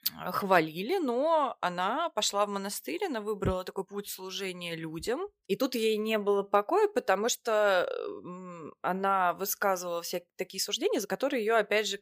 хвалили, но она пошла в монастырь, она выбрала такой путь служения людям, и тут ей не было покоя, потому что она высказывала всякие такие суждения, за которые ее опять же